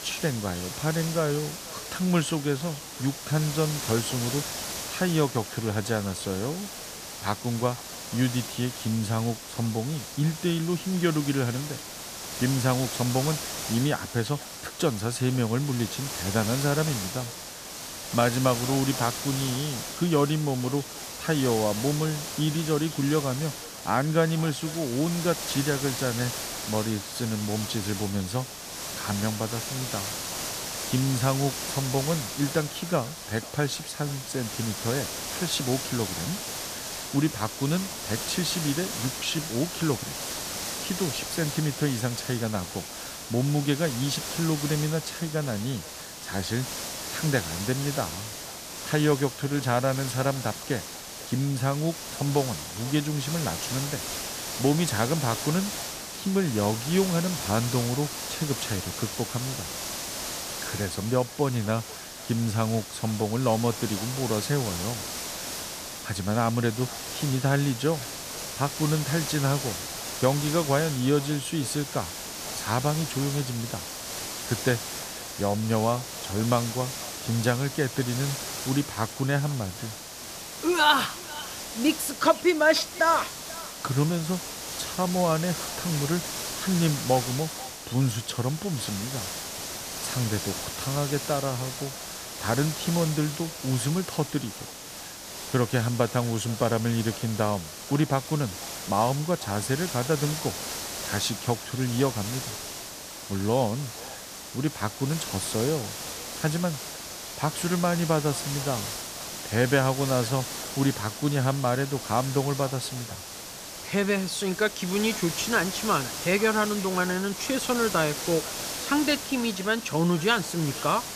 출행가요 8행가요? 흙탕물 속에서 6탄전 결승으로 타이어 격투를 하지 않았어요? 박군과 UDT의 김상욱 선봉이 1대1로 힘겨루기를 하는데 김상욱 선봉은 이미 앞에서 특전사 3명을 물리친 대단한 사람입니다. 마지막으로 우리 박군이 그 여린 몸으로 타이어와 몸을 이리저리 굴려가며 안간힘을 쓰고 온갖 지략을 짜내 머리 쓰는 몸짓을 보면서 감명받았습니다. 김상욱 선봉은 일단 키가 183cm에 85kg, 우리 박구는 171에 65kg, 키도 10cm 이상 차이가 나고 몸무게가 20kg이나 차이가 나니 사실 상대가 안 됩니다. 타이어 격투를 잘하는 사람답게 김상욱 선봉은 무게중심을 낮추는데 몸이 작은 박구는 힘을 역이용하는 반동으로 체급 차이를 극복합니다. 그래서 몇 번이나 김상욱 선봉을 넘어뜨리고 몰아세워요. 하지만 아무래도 힘이 달리죠. 박구는 탈진하고 경기가 과연 이어질 수 있을까? 사방이 조용해집니다. 그때 염려와 절망과 긴장을 깨뜨리는 우리 박구의 한마디. 으아, 믹스 커피 맛있다. 그러면서 참호 안에 흙탕물을 한입 머금어 분수처럼 뿜습니다. 상대도 호탕하게 따라하고 다른 팀원들도 웃음을 터뜨리고 그렇게 한바탕 웃음바람을 일으킨 다음 우리 박군은 마음과 자세를 가다듬고 다시 격투를 이어갑니다. 물론 우리 박군은 졌어요. 하지만 박수를 많이 받았습니다. 베배하고 나서 우리 박군이 한 말에도 감동을 받았습니다. 패배했으니까 기분이 좋지는 않지만 대결하는 동안에는 최선을 다했고 상대 팀이지만 전우지 않습니까?